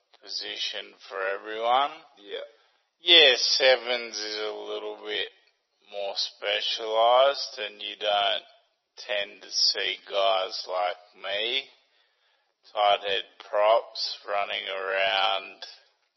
position for everyone. Yep. Yeah, 7s is a little bit more specialized and you don't tend to see guys like me, tight-head props running around